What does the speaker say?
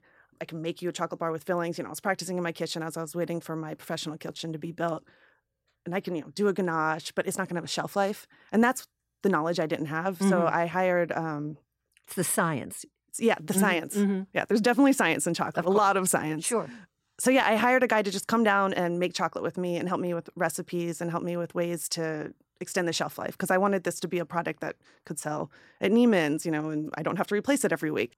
I can make you a chocolate bar with fillings you know I was practicing in my kitchen as I was waiting for my professional kitchen to be built and I can you know do a ganache but it's not gonna have a shelf life and that's the knowledge I didn't have, mm-hmm. so I hired. Um, it's the science, yeah. The science, mm-hmm. yeah. There's definitely science in chocolate, a lot of science, sure. So, yeah, I hired a guy to just come down and make chocolate with me and help me with recipes and help me with ways to extend the shelf life because I wanted this to be a product that could sell at Neiman's, you know, and I don't have to replace it every week.